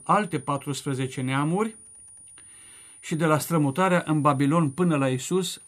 alte 14 neamuri și de la strămutarea în Babilon până la Isus